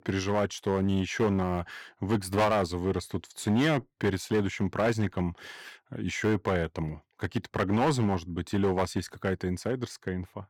переживать, что они еще на в x 2 раза вырастут в цене перед следующим праздником еще и поэтому Какие-то прогнозы, может быть, или у вас есть какая-то инсайдерская инфа?